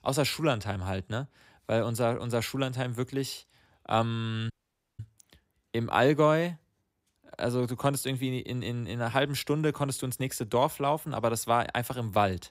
außer Schulandheim halt, ne? Weil unser, unser Schulanheim wirklich ähm, im Allgäu. Also du konntest irgendwie in, in, in einer halben Stunde konntest du ins nächste Dorf laufen, aber das war einfach im Wald.